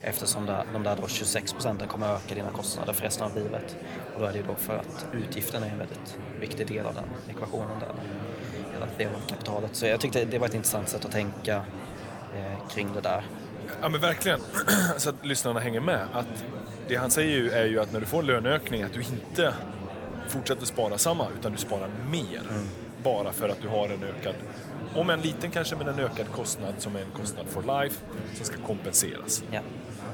eftersom det, de där då, 26 procenten kommer öka dina kostnader för resten av livet. Ja. Och då är det ju då för att utgifterna är en väldigt viktig del av den ekvationen. Där när ja, ja. att leva på kapitalet, så jag där Det var ett intressant sätt att tänka eh, kring det där. Ja men Verkligen, så att lyssnarna hänger med. att det han säger ju är ju att när du får en löneökning att du inte Fortsätter spara samma utan du sparar mer mm. Bara för att du har en ökad Om en liten kanske men en ökad kostnad som är en kostnad mm. for life Som ska kompenseras